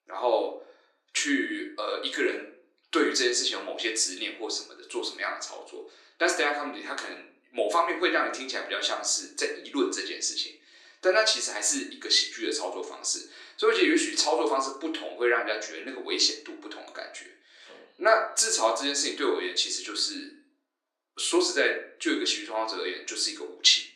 然后去呃一个人对于这件事情有某些执念或什么的，做什么样的操作。但是 s t a n d comedy 它可能某方面会让你听起来比较像是在议论这件事情。但它其实还是一个喜剧的操作方式，所以我觉得也许操作方式不同，会让人家觉得那个危险度不同的感觉、嗯。那自嘲这件事情对我而言，其实就是说实在，就一个喜剧创造者而言，就是一个武器